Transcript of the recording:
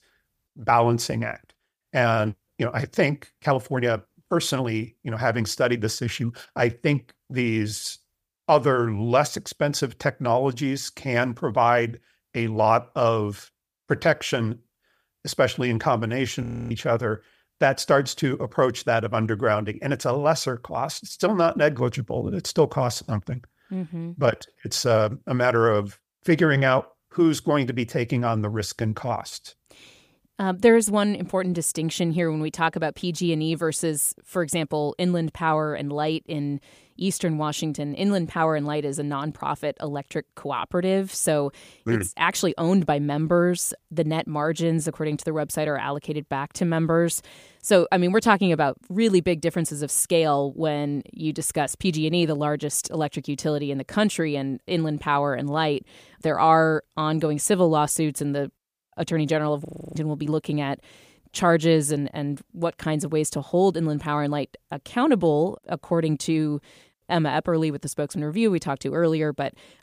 balancing act and you know i think california personally you know having studied this issue i think these other less expensive technologies can provide a lot of protection especially in combination each other that starts to approach that of undergrounding and it's a lesser cost it's still not negligible and it still costs something mm-hmm. but it's uh, a matter of figuring out who's going to be taking on the risk and cost um, there is one important distinction here when we talk about PG and E versus, for example, Inland Power and Light in Eastern Washington. Inland Power and Light is a nonprofit electric cooperative, so mm. it's actually owned by members. The net margins, according to the website, are allocated back to members. So, I mean, we're talking about really big differences of scale when you discuss PG and E, the largest electric utility in the country, and Inland Power and Light. There are ongoing civil lawsuits in the. Attorney General of Washington will be looking at charges and and what kinds of ways to hold Inland Power and Light accountable according to Emma Epperly with the Spokesman Review we talked to earlier but